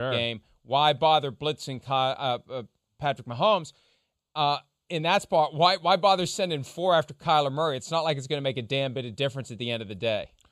sure. game, why bother blitzing Ky- uh, uh, Patrick Mahomes? Uh, in that spot, why, why bother sending four after Kyler Murray? It's not like it's going to make a damn bit of difference at the end of the day.